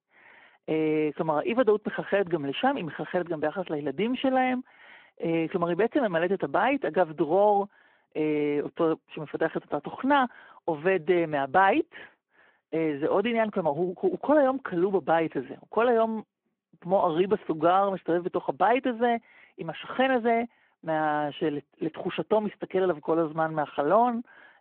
כלומר, האי ודאות מחלחלת גם לשם, היא מחלחלת גם ביחס לילדים שלהם. כלומר, היא בעצם ממלאת את הבית. אגב, דרור... אותו שמפתח את אותה תוכנה, עובד מהבית. זה עוד עניין, כלומר, הוא, הוא, הוא כל היום כלוא בבית הזה. הוא כל היום, כמו ארי בסוגר, משתובב בתוך הבית הזה, עם השכן הזה, שלתחושתו של, מסתכל עליו כל הזמן מהחלון.